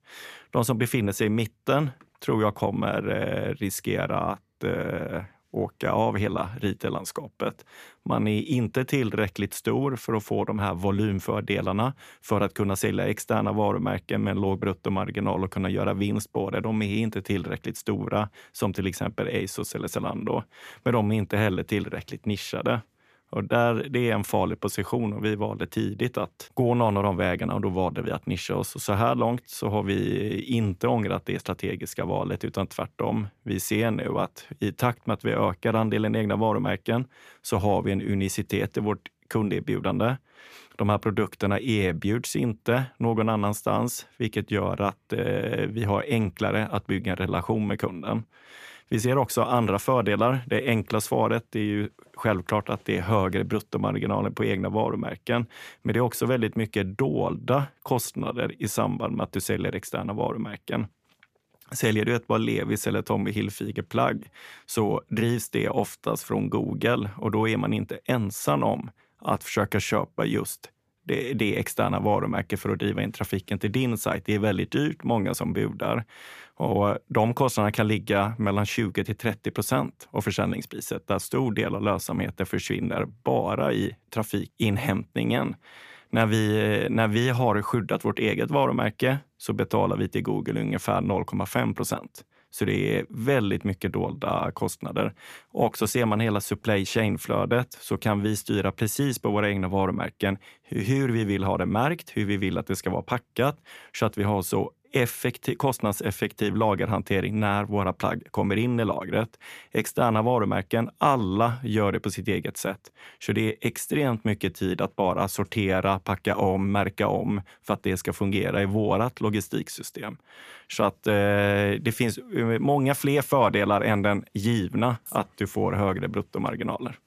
De som befinner sig i mitten tror jag kommer eh, riskera att eh, åka av hela ritelandskapet. Man är inte tillräckligt stor för att få de här volymfördelarna för att kunna sälja externa varumärken med en låg bruttomarginal och kunna göra vinst på det. De är inte tillräckligt stora som till exempel Asos eller Zalando, men de är inte heller tillräckligt nischade. Och där, det är en farlig position och vi valde tidigt att gå någon av de vägarna och då valde vi att nischa oss. Och så här långt så har vi inte ångrat det strategiska valet, utan tvärtom. Vi ser nu att i takt med att vi ökar andelen egna varumärken så har vi en unicitet i vårt kunderbjudande. De här produkterna erbjuds inte någon annanstans, vilket gör att vi har enklare att bygga en relation med kunden. Vi ser också andra fördelar. Det enkla svaret är ju självklart att det är högre bruttomarginaler på egna varumärken. Men det är också väldigt mycket dolda kostnader i samband med att du säljer externa varumärken. Säljer du ett par Levis eller Tommy hilfiger plagg så drivs det oftast från Google och då är man inte ensam om att försöka köpa just det, det är externa varumärke för att driva in trafiken till din sajt. Det är väldigt dyrt, många som budar. De kostnaderna kan ligga mellan 20 till 30 procent av försäljningspriset, där stor del av lönsamheten försvinner bara i trafikinhämtningen. När vi, när vi har skyddat vårt eget varumärke så betalar vi till Google ungefär 0,5 så det är väldigt mycket dolda kostnader. Och så ser man hela supply chain-flödet, så kan vi styra precis på våra egna varumärken hur vi vill ha det märkt, hur vi vill att det ska vara packat, så att vi har så Effektiv, kostnadseffektiv lagerhantering när våra plagg kommer in i lagret. Externa varumärken. Alla gör det på sitt eget sätt. Så det är extremt mycket tid att bara sortera, packa om, märka om för att det ska fungera i vårat logistiksystem. Så att eh, det finns många fler fördelar än den givna att du får högre bruttomarginaler.